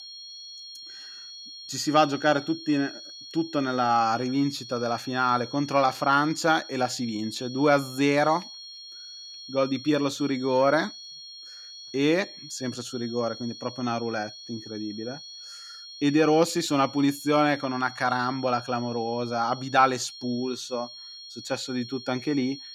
ci si va a giocare tutti... In- tutto nella rivincita della finale contro la Francia e la si vince: 2-0, gol di Pirlo su rigore, e sempre su rigore, quindi proprio una roulette incredibile. E De Rossi su una punizione con una carambola clamorosa, Abidale espulso, successo di tutto anche lì.